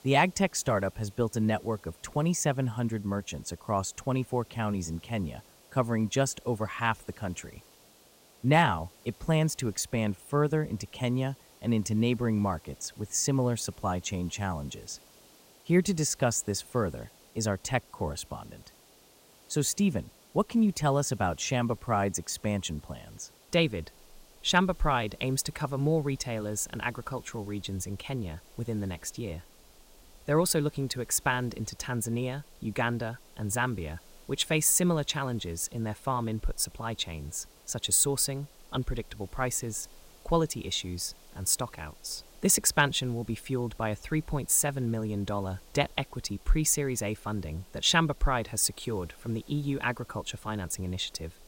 the agtech startup has built a network of 2700 merchants across 24 counties in kenya covering just over half the country now it plans to expand further into kenya and into neighboring markets with similar supply chain challenges here to discuss this further is our tech correspondent. So, Stephen, what can you tell us about Shamba Pride's expansion plans? David, Shamba Pride aims to cover more retailers and agricultural regions in Kenya within the next year. They're also looking to expand into Tanzania, Uganda, and Zambia, which face similar challenges in their farm input supply chains, such as sourcing, unpredictable prices, quality issues, and stockouts. This expansion will be fueled by a $3.7 million debt equity pre Series A funding that Shamba Pride has secured from the EU Agriculture Financing Initiative,